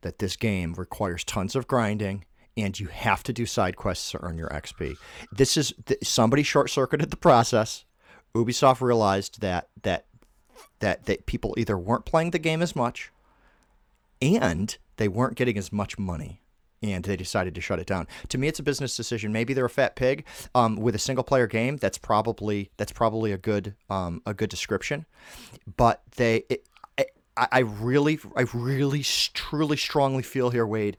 that this game requires tons of grinding and you have to do side quests to earn your XP. This is th- somebody short circuited the process. Ubisoft realized that, that that that people either weren't playing the game as much, and they weren't getting as much money, and they decided to shut it down. To me, it's a business decision. Maybe they're a fat pig um, with a single-player game. That's probably that's probably a good um, a good description. But they, it, I, I really, I really, truly, strongly feel here, Wade,